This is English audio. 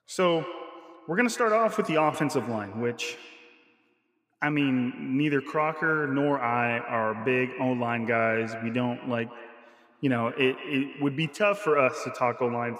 So, we're going to start off with the offensive line, which I mean, neither Crocker nor I are big O line guys. We don't like, you know, it, it would be tough for us to talk O line